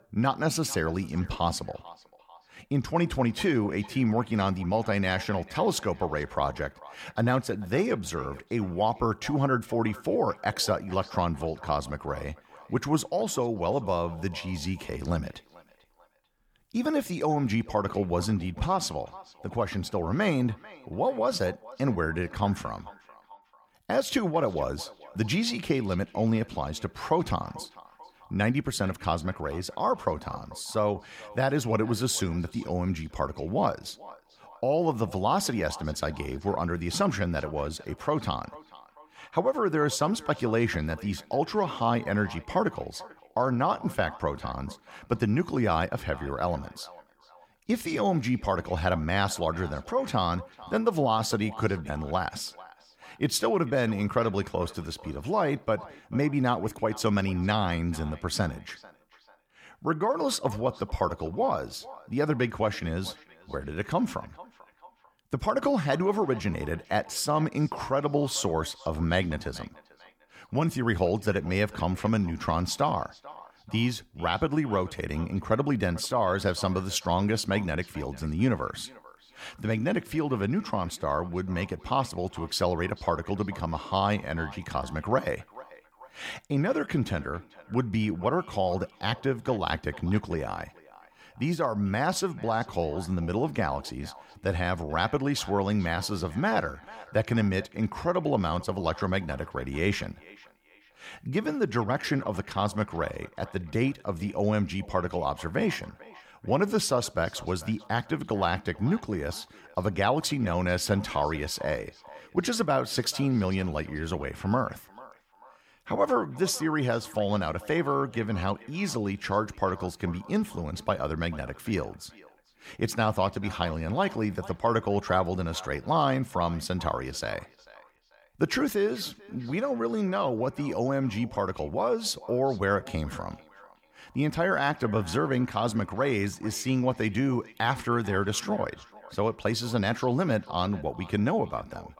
not necessarily impossible. In 2022, a team working on the Multinational Telescope Array project announced that they observed a whopper 244 exa electron volt cosmic ray, which was also well above the GZK limit. Even if the OMG particle was indeed possible, the question still remained what was it and where did it come from? As to what it was, the GZK limit only applies to protons. 90% of cosmic rays are protons, so that is what it was assumed that the OMG particle was. All of the velocity estimates I gave were under the assumption that it was a proton. However, there is some speculation that these ultra-high energy particles are not in fact protons, but the nuclei of heavier elements. If the OMG particle had a mass larger than a proton, then the velocity could have been less. It still would have been incredibly close to the speed of light, but maybe not with quite so many nines in the percentage. Regardless of what the particle was, the other big question is where did it come from? The particle had to have originated at some incredible source of magnetism. One theory holds that it may have come from a neutron star. These rapidly rotating, incredibly dense stars have some of the strongest magnetic fields in the universe. The magnetic field of a neutron star would make it possible to accelerate a particle to become a high energy cosmic ray. Another contender would be what are called active galactic nuclei. These are massive black holes in the middle of galaxies that have rapidly swirling masses of matter that can emit incredible amounts of electromagnetic radiation. Given the direction of the cosmic ray at the date of the OMG particle observation, one of the suspects was the active galactic nucleus of a galaxy known as Centaurus A, which is about 16 million light years away from Earth. However, this theory has fallen out of favor given how easily charged particles can be influenced by other magnetic fields. It's now thought to be highly unlikely that the particle traveled in a straight line from Centaurus A. The truth is, we don't really know what the OMG particle was or where it came from. The entire act of observing cosmic rays is seeing what they do after they're destroyed, so it places a natural limit on what we can know about them.